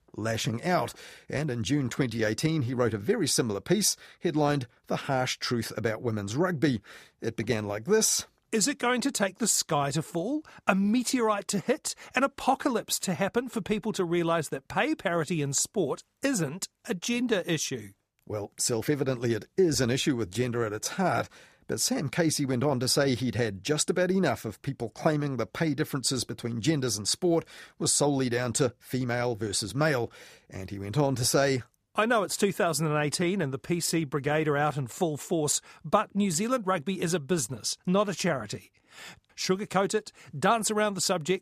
Lashing Out. And in June 2018, he wrote a very similar piece, headlined, The Harsh Truth About Women's Rugby. It began like this Is it going to take the sky to fall, a meteorite to hit, an apocalypse to happen for people to realise that pay parity in sport isn't a gender issue? Well, self evidently, it is an issue with gender at its heart, but Sam Casey went on to say he'd had just about enough of people claiming the pay differences between genders in sport was solely down to female versus male. And he went on to say I know it's 2018 and the PC Brigade are out in full force, but New Zealand rugby is a business, not a charity. Sugarcoat it, dance around the